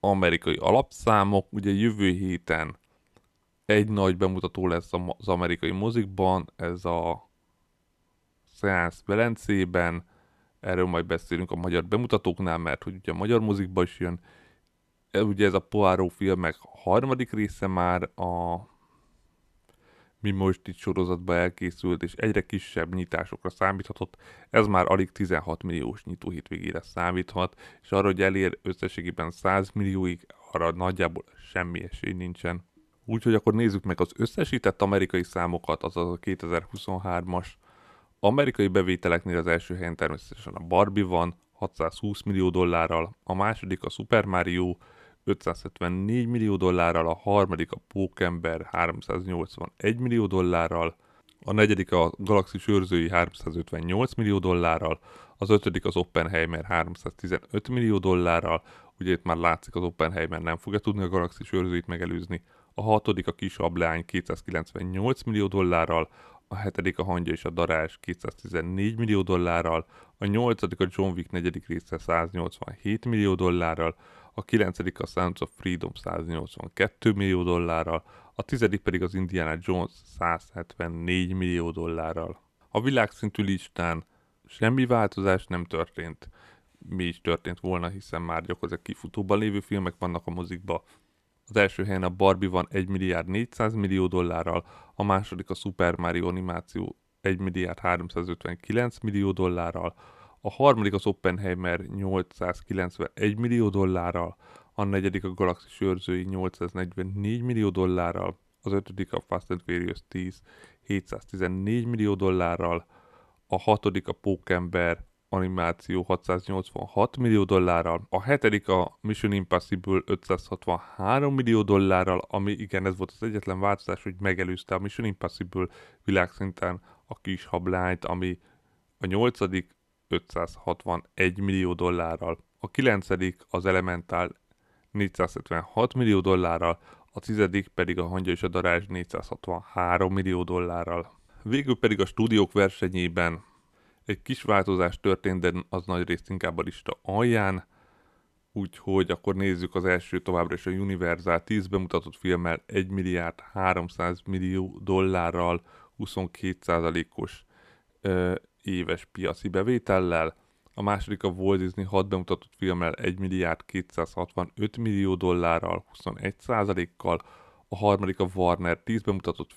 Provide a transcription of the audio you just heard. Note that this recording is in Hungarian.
amerikai alapszámok. Ugye jövő héten egy nagy bemutató lesz az amerikai mozikban, ez a Science Belencében, erről majd beszélünk a magyar bemutatóknál, mert hogy ugye a magyar muzikban is jön, ugye ez a Poirot filmek harmadik része már a mi most itt sorozatban elkészült, és egyre kisebb nyitásokra számíthatott. Ez már alig 16 milliós nyitó számíthat, és arra, hogy elér összességében 100 millióig, arra nagyjából semmi esély nincsen. Úgyhogy akkor nézzük meg az összesített amerikai számokat, az a 2023-as. Amerikai bevételeknél az első helyen természetesen a Barbie van, 620 millió dollárral, a második a Super Mario, 554 millió dollárral, a harmadik a Pókember 381 millió dollárral, a negyedik a Galaxis sőrzői 358 millió dollárral, az ötödik az Oppenheimer 315 millió dollárral, ugye itt már látszik az Oppenheimer nem fogja tudni a Galaxis sőrzőit megelőzni, a hatodik a kisablány 298 millió dollárral, a hetedik a hangja és a Darás 214 millió dollárral, a nyolcadik a John Wick negyedik része 187 millió dollárral, a kilencedik a Sounds of Freedom 182 millió dollárral, a tizedik pedig az Indiana Jones 174 millió dollárral. A világszintű listán semmi változás nem történt. Mi is történt volna, hiszen már gyakorlatilag kifutóban lévő filmek vannak a mozikba. Az első helyen a Barbie van 1 milliárd 400 millió dollárral, a második a Super Mario animáció 1 milliárd 359 millió dollárral, a harmadik az Oppenheimer 891 millió dollárral, a negyedik a Galaxy Sörzői 844 millió dollárral, az ötödik a Fast and Furious 10 714 millió dollárral, a hatodik a Pókember animáció 686 millió dollárral, a hetedik a Mission Impossible 563 millió dollárral, ami igen ez volt az egyetlen változás, hogy megelőzte a Mission Impossible világszinten a kis hablányt, ami a nyolcadik 561 millió dollárral, a kilencedik az Elemental 476 millió dollárral, a tizedik pedig a Hangya és a Darázs 463 millió dollárral. Végül pedig a stúdiók versenyében egy kis változás történt, de az nagy részt inkább a lista alján, úgyhogy akkor nézzük az első továbbra is a Univerzál 10 bemutatott filmmel 1 milliárd 300 millió dollárral, 22%-os éves piaci bevétellel, a második a Walt Disney 6 bemutatott filmmel 1 milliárd 265 millió dollárral 21%-kal, a harmadik a Warner 10 bemutatott